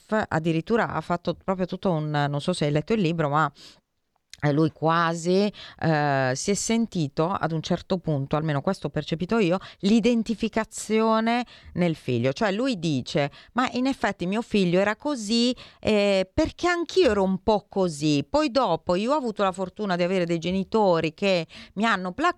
Addirittura ha fatto proprio tutto un non so se hai letto il libro, ma. Eh, lui quasi eh, si è sentito ad un certo punto, almeno questo ho percepito io, l'identificazione nel figlio. Cioè lui dice, ma in effetti mio figlio era così eh, perché anch'io ero un po' così. Poi dopo io ho avuto la fortuna di avere dei genitori che mi hanno